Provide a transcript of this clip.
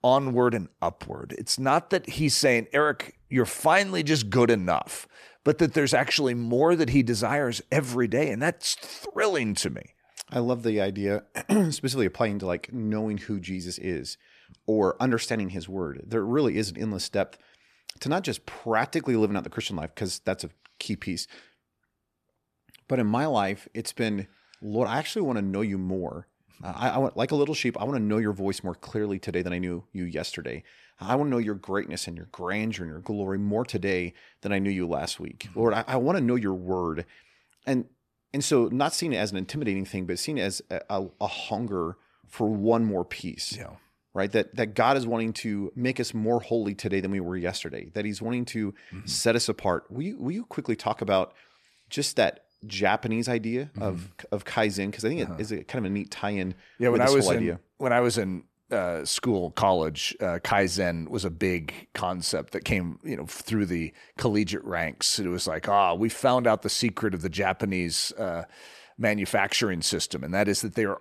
onward and upward. it's not that he's saying, eric, you're finally just good enough, but that there's actually more that he desires every day. and that's thrilling to me. i love the idea, specifically applying to like knowing who jesus is or understanding his word. there really is an endless depth. To not just practically living out the Christian life, because that's a key piece. But in my life, it's been, Lord, I actually want to know you more. Mm-hmm. I, I want, like a little sheep, I want to know your voice more clearly today than I knew you yesterday. I want to know your greatness and your grandeur and your glory more today than I knew you last week. Mm-hmm. Lord, I, I want to know your word, and and so not seen as an intimidating thing, but seen as a, a, a hunger for one more piece. Yeah. Right, that that God is wanting to make us more holy today than we were yesterday. That He's wanting to mm-hmm. set us apart. Will you, will you quickly talk about just that Japanese idea mm-hmm. of, of kaizen? Because I think uh-huh. it is a kind of a neat tie in. Yeah, with when this I was in, when I was in uh, school, college, uh, kaizen was a big concept that came you know through the collegiate ranks. It was like, ah, oh, we found out the secret of the Japanese uh, manufacturing system, and that is that they